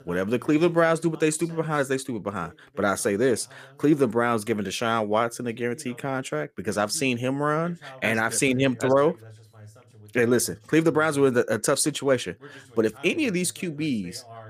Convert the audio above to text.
whatever the cleveland browns do with they stupid behind is they stupid behind but i say this cleveland browns giving Deshaun watson a guaranteed contract because i've seen him run and that's i've different. seen him throw Okay, listen, Cleveland Browns were in a tough situation, but if any of these QBs